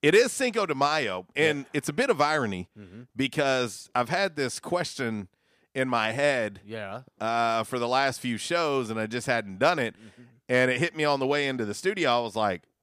It is Cinco de Mayo. And yeah. it's a bit of irony mm-hmm. because I've had this question in my head yeah. uh, for the last few shows, and I just hadn't done it. Mm-hmm. And it hit me on the way into the studio. I was like,